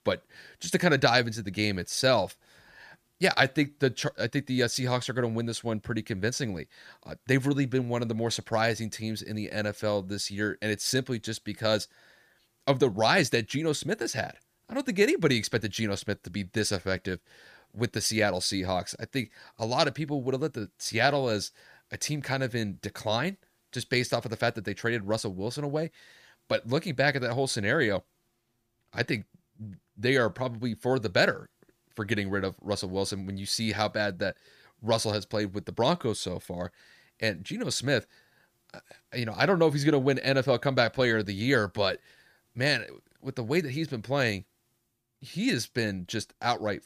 but just to kind of dive into the game itself yeah, I think the I think the uh, Seahawks are going to win this one pretty convincingly. Uh, they've really been one of the more surprising teams in the NFL this year and it's simply just because of the rise that Geno Smith has had. I don't think anybody expected Geno Smith to be this effective with the Seattle Seahawks. I think a lot of people would have let the Seattle as a team kind of in decline just based off of the fact that they traded Russell Wilson away, but looking back at that whole scenario, I think they are probably for the better for getting rid of Russell Wilson when you see how bad that Russell has played with the Broncos so far and Geno Smith uh, you know I don't know if he's going to win NFL comeback player of the year but man with the way that he's been playing he has been just outright